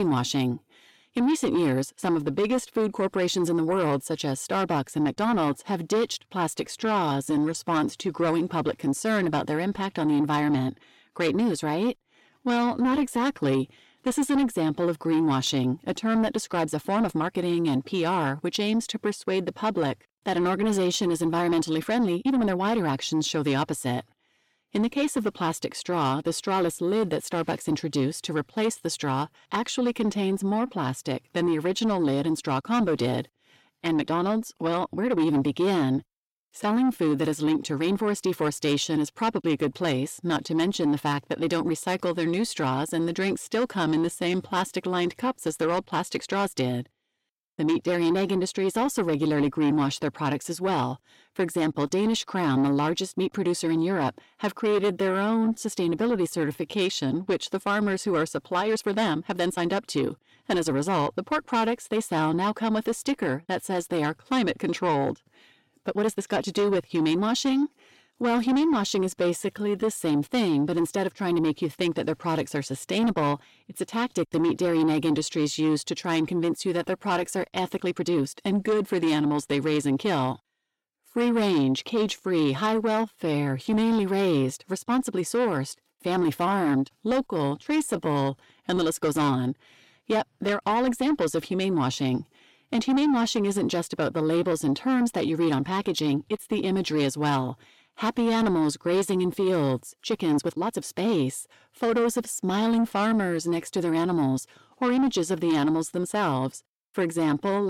washing in recent years, some of the biggest food corporations in the world, such as Starbucks and McDonald's, have ditched plastic straws in response to growing public concern about their impact on the environment. Great news, right? Well, not exactly. This is an example of greenwashing, a term that describes a form of marketing and PR which aims to persuade the public that an organization is environmentally friendly, even when their wider actions show the opposite. In the case of the plastic straw, the strawless lid that Starbucks introduced to replace the straw actually contains more plastic than the original lid and straw combo did. And McDonald's, well, where do we even begin? Selling food that is linked to rainforest deforestation is probably a good place, not to mention the fact that they don't recycle their new straws and the drinks still come in the same plastic lined cups as their old plastic straws did. The meat, dairy, and egg industries also regularly greenwash their products as well. For example, Danish Crown, the largest meat producer in Europe, have created their own sustainability certification, which the farmers who are suppliers for them have then signed up to. And as a result, the pork products they sell now come with a sticker that says they are climate controlled. But what has this got to do with humane washing? Well, humane washing is basically the same thing, but instead of trying to make you think that their products are sustainable, it's a tactic the meat, dairy, and egg industries use to try and convince you that their products are ethically produced and good for the animals they raise and kill. Free range, cage free, high welfare, humanely raised, responsibly sourced, family farmed, local, traceable, and the list goes on. Yep, they're all examples of humane washing. And humane washing isn't just about the labels and terms that you read on packaging, it's the imagery as well. Happy animals grazing in fields, chickens with lots of space, photos of smiling farmers next to their animals, or images of the animals themselves. For example,